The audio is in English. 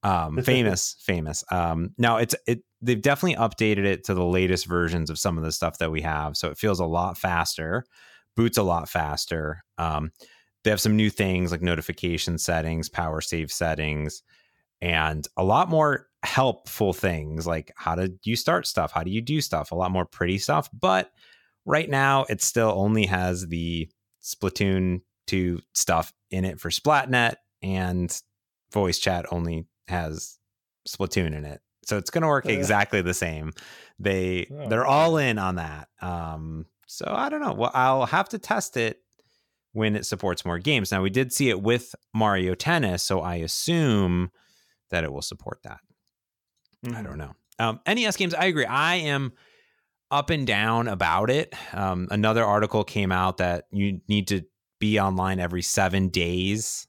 Um, famous, famous. Um, now it's it. They've definitely updated it to the latest versions of some of the stuff that we have, so it feels a lot faster, boots a lot faster. Um, they have some new things like notification settings, power save settings, and a lot more helpful things like how do you start stuff, how do you do stuff, a lot more pretty stuff. But right now, it still only has the Splatoon two stuff in it for SplatNet and voice chat only has Splatoon in it. So it's gonna work uh, exactly the same. They oh, they're all in on that. Um so I don't know. Well I'll have to test it when it supports more games. Now we did see it with Mario Tennis, so I assume that it will support that. Mm-hmm. I don't know. Um NES games I agree. I am up and down about it. Um, another article came out that you need to be online every seven days